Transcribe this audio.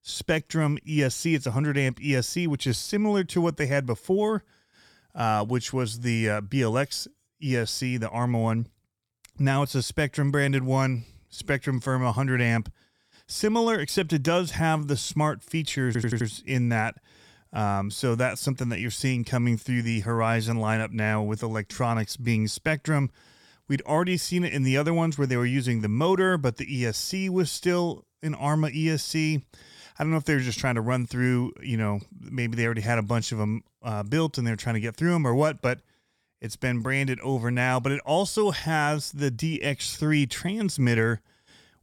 Spectrum ESC. It's a 100 amp ESC, which is similar to what they had before, uh, which was the uh, BLX ESC, the ARMA one. Now it's a Spectrum branded one, Spectrum Firma 100 amp. Similar, except it does have the smart features in that. Um, so that's something that you're seeing coming through the Horizon lineup now with electronics being Spectrum we'd already seen it in the other ones where they were using the motor but the ESC was still an Arma ESC. I don't know if they were just trying to run through, you know, maybe they already had a bunch of them uh, built and they're trying to get through them or what, but it's been branded over now, but it also has the DX3 transmitter